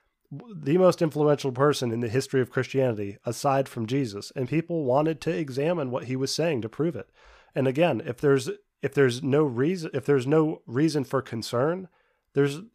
the most influential person in the history of Christianity, aside from Jesus. And people wanted to examine what he was saying to prove it. And again, if there's if there's no reason if there's no reason for concern, there's